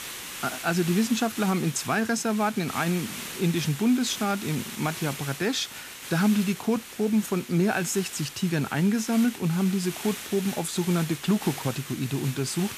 Also die Wissenschaftler haben in zwei Reservaten, in einem indischen Bundesstaat, in Madhya Pradesh, da haben die die Kotproben von mehr als 60 Tigern eingesammelt und haben diese Kotproben auf sogenannte Glucocorticoide